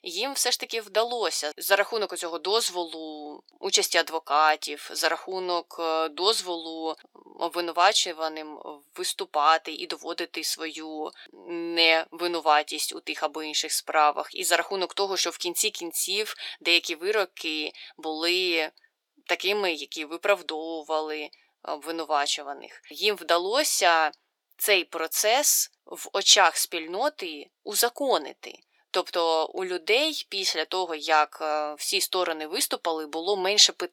їм все ж таки вдалося за рахунок цього дозволу участі адвокатів, за рахунок дозволу обвинувачуваним виступати і доводити свою невинуватість у тих або інших справах, і за рахунок того, що в кінці кінців деякі вироки були. Такими, які виправдовували обвинувачуваних, їм вдалося цей процес в очах спільноти узаконити. Тобто у людей після того, як всі сторони виступали, було менше